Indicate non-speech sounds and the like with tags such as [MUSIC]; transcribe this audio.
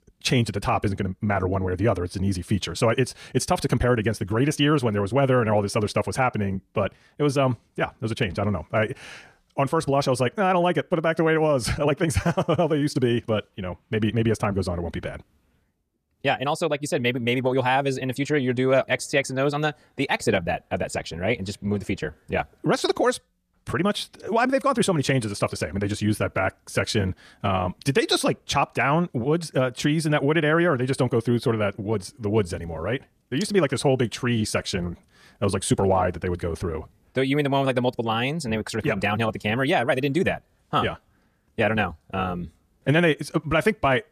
change at the top isn't going to matter one way or the other. It's an easy feature, so I, it's it's tough to compare it against the greatest years when there was weather and all this other stuff was happening, but it was, um, yeah, it was a change. I don't know, I. On first blush, I was like, no, "I don't like it. Put it back the way it was. [LAUGHS] I like things [LAUGHS] how they used to be." But you know, maybe maybe as time goes on, it won't be bad. Yeah, and also, like you said, maybe maybe what you'll have is in the future, you'll do uh, X, T, X, and those on the the exit of that of that section, right? And just move the feature. Yeah, rest of the course, pretty much. Well, I mean, they've gone through so many changes of stuff to say. I mean, they just use that back section. Um, did they just like chop down woods, uh, trees in that wooded area, or they just don't go through sort of that woods, the woods anymore, right? There used to be like this whole big tree section that was like super wide that they would go through. So, you mean the one with like the multiple lines and they would sort of come downhill at the camera? Yeah, right. They didn't do that, huh? Yeah. Yeah, I don't know. Um, and then they, it's, but I think by